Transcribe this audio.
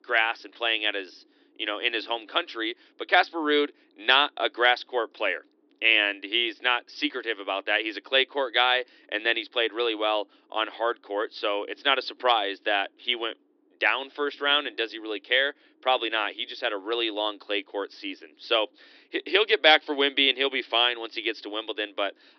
grass and playing at his you know in his home country. But Casper Ruud, not a grass court player, and he's not secretive about that. He's a clay court guy, and then he's played really well on hard court. So it's not a surprise that he went down first round. And does he really care? Probably not. He just had a really long clay court season. So he'll get back for Wimby and he'll be fine once he gets to Wimbledon, but